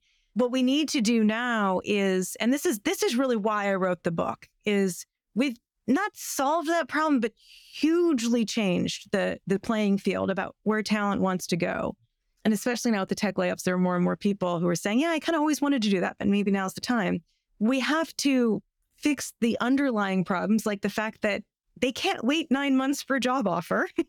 What we need to do now is and this is this is really why I wrote the book is we've not solved that problem but hugely changed the the playing field about where talent wants to go. And especially now with the tech layoffs there are more and more people who are saying, "Yeah, I kind of always wanted to do that, but maybe now's the time." We have to fix the underlying problems like the fact that they can't wait nine months for a job offer.